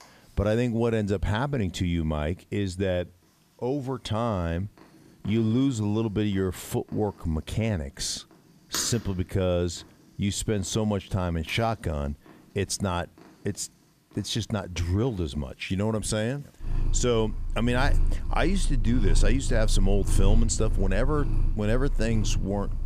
But I think what ends up happening to you, Mike, is that over time, you lose a little bit of your footwork mechanics simply because you spend so much time in shotgun. It's not, it's, it's just not drilled as much, you know what I'm saying? Yep. So, I mean, I I used to do this. I used to have some old film and stuff whenever whenever things weren't